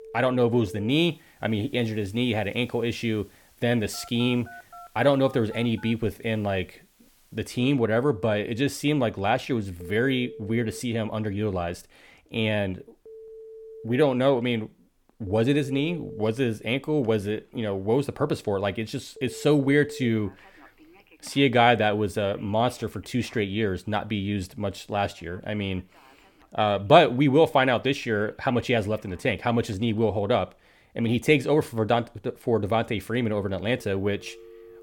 I don't know if it was the knee. I mean, he injured his knee, he had an ankle issue. Then the scheme. I don't know if there was any beef within like the team, whatever. But it just seemed like last year was very weird to see him underutilized, and we don't know. I mean, was it his knee? Was it his ankle? Was it you know what was the purpose for it? Like it's just it's so weird to see a guy that was a monster for two straight years not be used much last year. I mean. Uh, but we will find out this year how much he has left in the tank, how much his knee will hold up. I mean, he takes over for for Devontae Freeman over in Atlanta, which